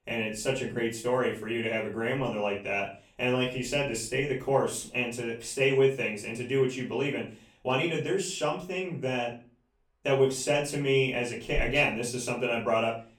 and it's such a great story for you to have a grandmother like that and like you said to stay the course and to stay with things and to do what you believe in Juanita there's something that that we said to me as a kid again this is something i brought up